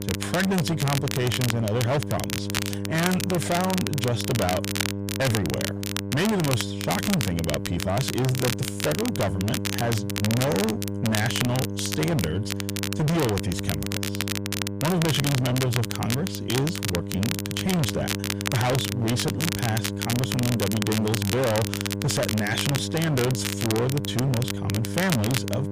to pregnancy complications, and other health problems. And they're found just about everywhere. Maybe the most shocking thing about PFAS is that the federal government has no national standards to deal with these chemicals. One of Michigan's members of Congress is working to change that. The House recently passed Congresswoman Debbie Dingell's bill to set national standards for the two most common families of